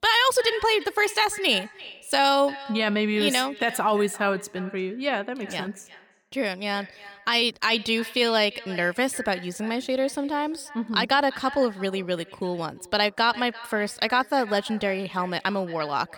But I also didn't play the first Destiny, so yeah, maybe it was, you know that's always how it's been for you. Yeah, that makes yeah. sense. True. Yeah, I I do feel like nervous about using my shaders sometimes. Mm-hmm. I got a couple of really really cool ones, but I got my first. I got the legendary helmet. I'm a warlock,